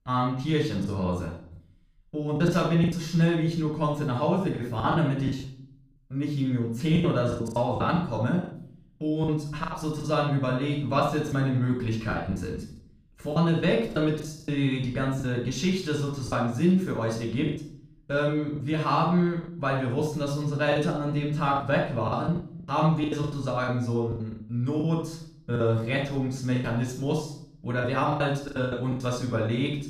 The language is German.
armen ähm, Tierchen zu Hause? Und deshalb bin ich so schnell, wie ich nur konnte, nach Hause gefahren, damit ich nicht irgendwie um 10 oder so zu Hause ankomme und habe sozusagen überlegt, was jetzt meine Möglichkeiten sind. Vorneweg, damit die, die ganze Geschichte sozusagen Sinn für euch ergibt, wir haben, weil wir wussten, dass unsere Eltern an dem Tag weg waren, haben wir sozusagen so einen Notrettungsmechanismus. Äh, Oder wir haben halt äh, uns was überlegt,